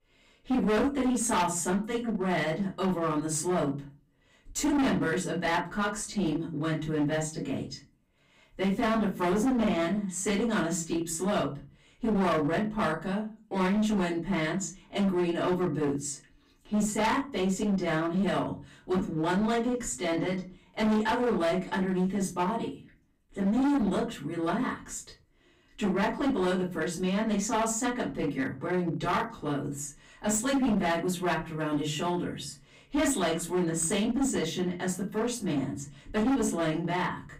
He wrote that he saw something red over on the slope. Two members of Babcock's team went to investigate. They found a frozen man sitting on a steep slope. He wore a red parka. Orange wind pants and green overboots. He sat facing downhill with one leg extended and the other leg underneath his body. The man looked relaxed. Directly below the first man, they saw a second figure wearing dark clothes. A sleeping bag was wrapped around his shoulders. His legs were in the same position as the first man's, but he was laying back.